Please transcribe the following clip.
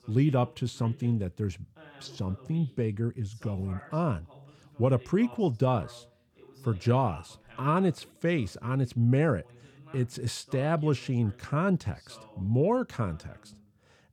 lead up to something that there's something bigger is going on. What a prequel does for Jaws on its face, on its merit, it's establishing context, more context,